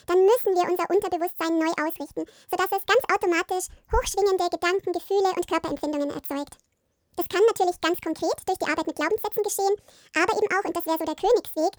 dann müssen wir unser Unterbewusstsein neu ausrichten, so dass es ganz automatisch hochschwingende Gedanken, Gefühle und Körperempfindungen erzeugt. Das kann natürlich ganz konkret durch die Arbeit mit Glaubenssätzen geschehen, aber eben auch, und das wäre so der Königsweg,